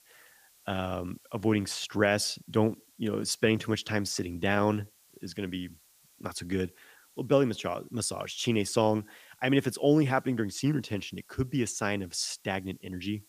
Um, avoiding stress, don't, you know, spending too much time sitting down is going to be not so good. A well, belly massage, chinese massage. song. I mean, if it's only happening during scene retention, it could be a sign of stagnant energy,